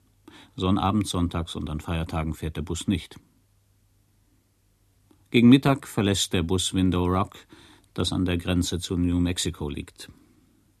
Sonnabend, Sonntags und an Feiertagen fährt der Bus nicht. Gegen Mittag verlässt der Bus Window Rock, das an der Grenze zu New Mexico liegt.